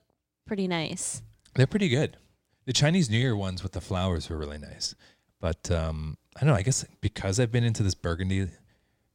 pretty nice they're pretty good the chinese new year ones with the flowers were really nice but um, i don't know i guess because i've been into this burgundy